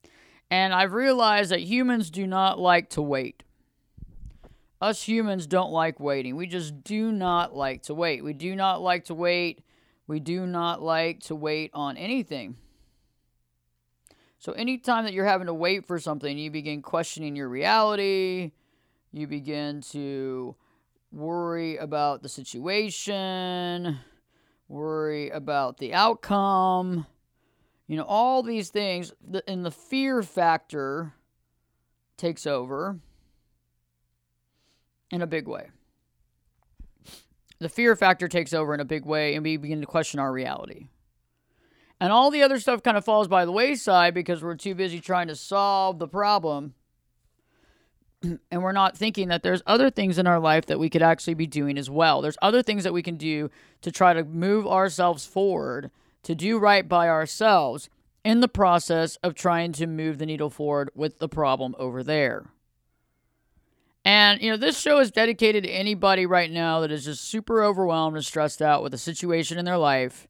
And I've realized that humans do not like to wait. Us humans don't like waiting. We just do not like to wait. We do not like to wait. We do not like to wait on anything. So anytime that you're having to wait for something, you begin questioning your reality. You begin to worry about the situation, worry about the outcome, you know, all these things. And the fear factor takes over in a big way. The fear factor takes over in a big way, and we begin to question our reality. And all the other stuff kind of falls by the wayside because we're too busy trying to solve the problem. And we're not thinking that there's other things in our life that we could actually be doing as well. There's other things that we can do to try to move ourselves forward, to do right by ourselves in the process of trying to move the needle forward with the problem over there. And, you know, this show is dedicated to anybody right now that is just super overwhelmed and stressed out with a situation in their life